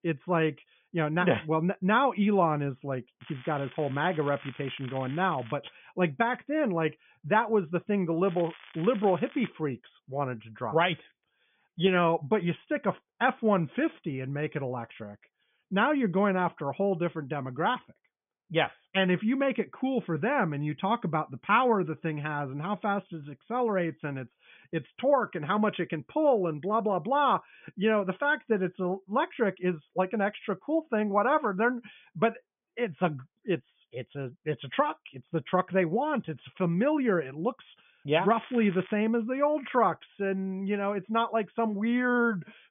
it's like you know now yeah. well now elon is like he's got his whole maga reputation going now but like back then like that was the thing the liberal, liberal hippie freaks wanted to drive right you know but you stick a f-150 and make it electric now you're going after a whole different demographic. Yes. And if you make it cool for them and you talk about the power the thing has and how fast it accelerates and it's its torque and how much it can pull and blah blah blah, you know, the fact that it's electric is like an extra cool thing, whatever. Then but it's a it's it's a it's a truck. It's the truck they want. It's familiar. It looks yeah. roughly the same as the old trucks, and you know it's not like some weird,